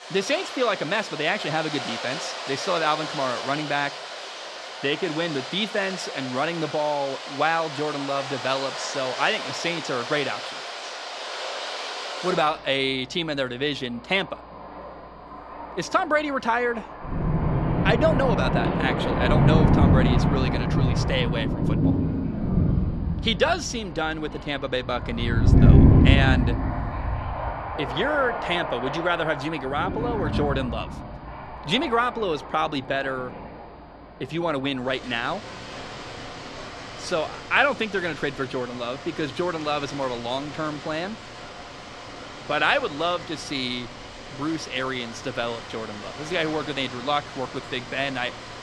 The Saints feel like a mess, but they actually have a good defense. They still have Alvin Kamara at running back. They could win with defense and running the ball while Jordan Love develops. So I think the Saints are a great option. What about a team in their division, Tampa? Is Tom Brady retired? I don't know about that, actually. I don't know if Tom Brady is really going to truly stay away from football. He does seem done with the Tampa Bay Buccaneers, though. And if you're Tampa, would you rather have Jimmy Garoppolo or Jordan Love? Jimmy Garoppolo is probably better if you want to win right now. So I don't think they're going to trade for Jordan Love because Jordan Love is more of a long term plan. But I would love to see Bruce Arians develop Jordan Love. This is guy who worked with Andrew Luck, worked with Big Ben. I.